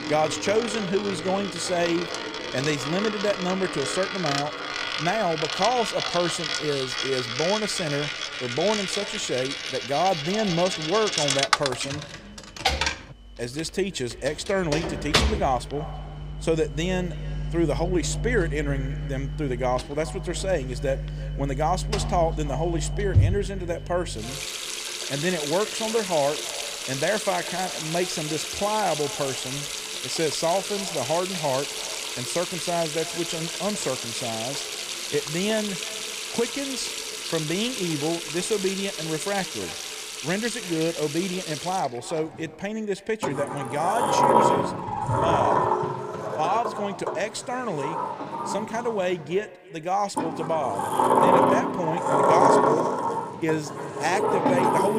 God's chosen who He's going to save, and He's limited that number to a certain amount. Now, because a person is, is born a sinner, they're born in such a shape that God then must work on that person, as this teaches, externally to teach them the gospel, so that then through the Holy Spirit entering them through the gospel, that's what they're saying, is that when the gospel is taught, then the Holy Spirit enters into that person. And then it works on their heart and therefore kind of makes them this pliable person. It says, softens the hardened heart and circumcised, that's which uncircumcised. It then quickens from being evil, disobedient, and refractory, renders it good, obedient, and pliable. So it's painting this picture that when God chooses Bob, Bob's going to externally, some kind of way, get the gospel to Bob. Then at that point, the gospel is activate the